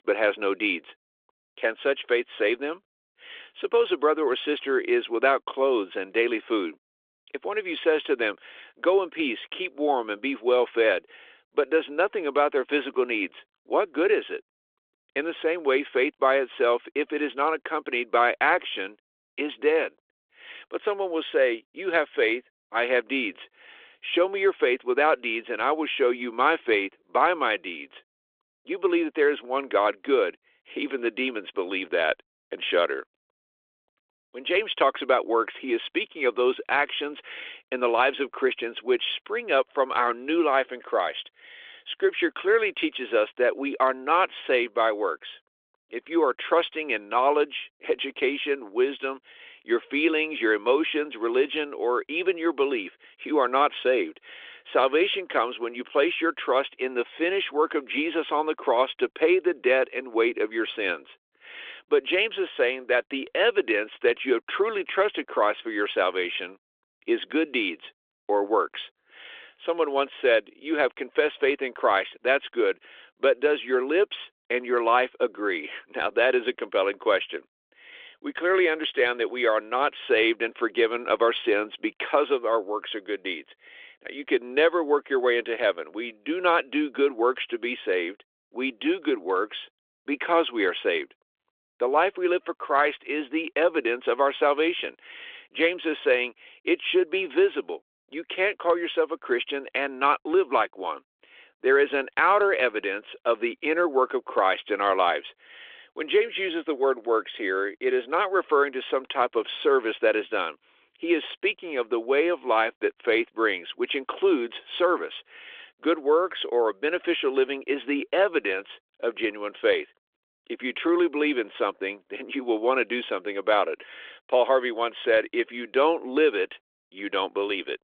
but has no deeds? Can such faith save them? Suppose a brother or sister is without clothes and daily food. If one of you says to them, Go in peace, keep warm, and be well fed, but does nothing about their physical needs, what good is it? In the same way, faith by itself, if it is not accompanied by action, is dead. But someone will say, You have faith, I have deeds. Show me your faith without deeds, and I will show you my faith by my deeds. You believe that there is one God good. Even the demons believe that and shudder. When James talks about works, he is speaking of those actions in the lives of Christians which spring up from our new life in Christ. Scripture clearly teaches us that we are not saved by works. If you are trusting in knowledge, education, wisdom, your feelings, your emotions, religion, or even your belief, you are not saved. Salvation comes when you place your trust in the finished work of Jesus on the cross to pay the debt and weight of your sins. But James is saying that the evidence that you have truly trusted Christ for your salvation is good deeds or works. Someone once said, You have confessed faith in Christ, that's good, but does your lips and your life agree now that is a compelling question we clearly understand that we are not saved and forgiven of our sins because of our works or good deeds now you can never work your way into heaven we do not do good works to be saved we do good works because we are saved the life we live for christ is the evidence of our salvation james is saying it should be visible you can't call yourself a Christian and not live like one. There is an outer evidence of the inner work of Christ in our lives. When James uses the word works here, it is not referring to some type of service that is done. He is speaking of the way of life that faith brings, which includes service. Good works or a beneficial living is the evidence of genuine faith. If you truly believe in something, then you will want to do something about it. Paul Harvey once said, If you don't live it, you don't believe it.